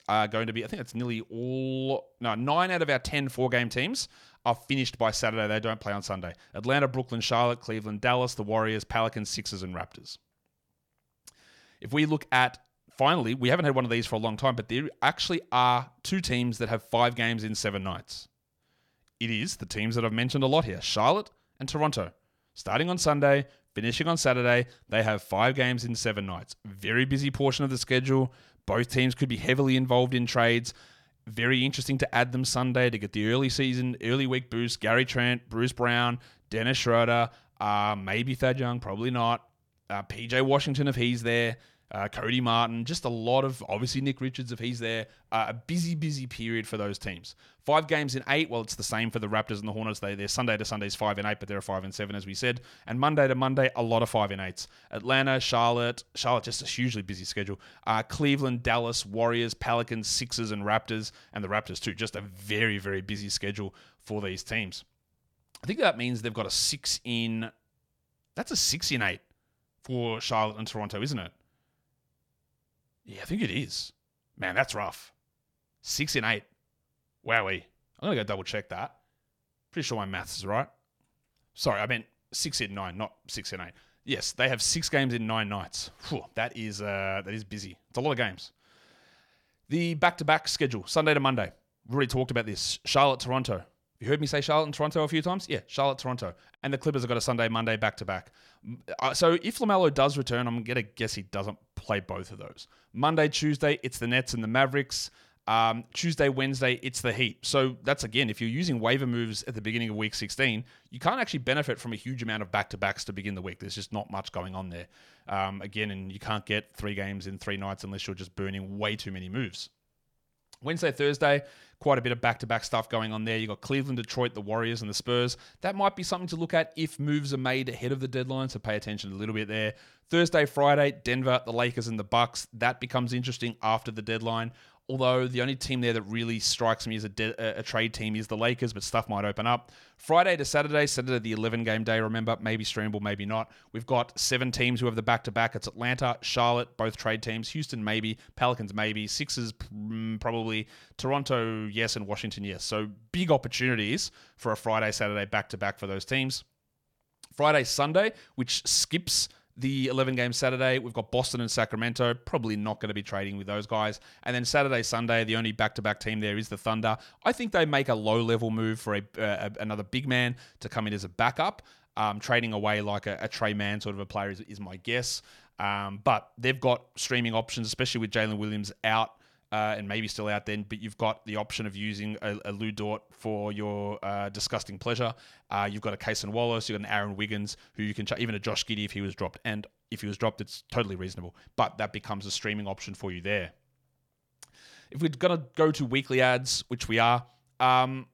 are going to be, I think that's nearly all. No, nine out of our ten four-game teams are finished by Saturday. They don't play on Sunday. Atlanta, Brooklyn, Charlotte, Cleveland, Dallas, the Warriors, Pelicans, Sixers, and Raptors. If we look at Finally, we haven't had one of these for a long time, but there actually are two teams that have five games in seven nights. It is the teams that I've mentioned a lot here Charlotte and Toronto. Starting on Sunday, finishing on Saturday, they have five games in seven nights. Very busy portion of the schedule. Both teams could be heavily involved in trades. Very interesting to add them Sunday to get the early season, early week boost. Gary Trent, Bruce Brown, Dennis Schroeder, uh, maybe Thad Young, probably not. Uh, PJ Washington, if he's there. Uh, Cody Martin, just a lot of, obviously, Nick Richards, if he's there. Uh, a busy, busy period for those teams. Five games in eight, well, it's the same for the Raptors and the Hornets. They, they're Sunday to Sunday's five and eight, but they're a five and seven, as we said. And Monday to Monday, a lot of five and eights. Atlanta, Charlotte, Charlotte, just a hugely busy schedule. Uh, Cleveland, Dallas, Warriors, Pelicans, Sixers, and Raptors, and the Raptors too. Just a very, very busy schedule for these teams. I think that means they've got a six in, that's a six in eight for Charlotte and Toronto, isn't it? Yeah, I think it is. Man, that's rough. Six in eight. Wowee. I'm going to go double check that. Pretty sure my maths is right. Sorry, I meant six in nine, not six in eight. Yes, they have six games in nine nights. Phew, that, is, uh, that is busy. It's a lot of games. The back to back schedule, Sunday to Monday. we already talked about this. Charlotte, Toronto. You heard me say Charlotte and Toronto a few times? Yeah, Charlotte, Toronto. And the Clippers have got a Sunday, Monday back to back. So if Lamello does return, I'm going to guess he doesn't play both of those. Monday, Tuesday, it's the Nets and the Mavericks. Um, Tuesday, Wednesday, it's the Heat. So that's, again, if you're using waiver moves at the beginning of week 16, you can't actually benefit from a huge amount of back to backs to begin the week. There's just not much going on there. Um, again, and you can't get three games in three nights unless you're just burning way too many moves. Wednesday, Thursday, quite a bit of back to back stuff going on there. You've got Cleveland, Detroit, the Warriors, and the Spurs. That might be something to look at if moves are made ahead of the deadline, so pay attention a little bit there. Thursday, Friday, Denver, the Lakers, and the Bucks. That becomes interesting after the deadline although the only team there that really strikes me as a, de- a trade team is the Lakers, but stuff might open up. Friday to Saturday, Saturday, the 11-game day. Remember, maybe streamable, maybe not. We've got seven teams who have the back-to-back. It's Atlanta, Charlotte, both trade teams, Houston, maybe, Pelicans, maybe, Sixers, probably, Toronto, yes, and Washington, yes. So big opportunities for a Friday-Saturday back-to-back for those teams. Friday-Sunday, which skips... The 11 game Saturday, we've got Boston and Sacramento. Probably not going to be trading with those guys. And then Saturday, Sunday, the only back to back team there is the Thunder. I think they make a low level move for a, uh, another big man to come in as a backup. Um, trading away like a, a Trey man sort of a player is, is my guess. Um, but they've got streaming options, especially with Jalen Williams out. Uh, and maybe still out then, but you've got the option of using a, a Lou Dort for your uh, disgusting pleasure. Uh, you've got a and Wallace, you've got an Aaron Wiggins, who you can ch- even a Josh Giddy if he was dropped. And if he was dropped, it's totally reasonable, but that becomes a streaming option for you there. If we're going to go to weekly ads, which we are, um,